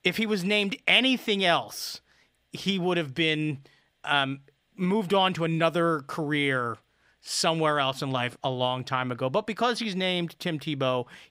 if he was named anything else, he would have been um, moved on to another career somewhere else in life a long time ago. But because he's named Tim Tebow,